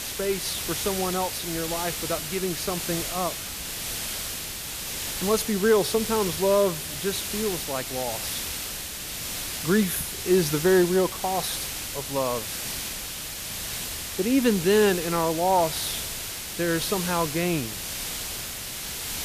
space for someone else in your life without giving something up. and let's be real, sometimes love just feels like loss. grief is the very real cost of love. but even then, in our loss, there is somehow gain.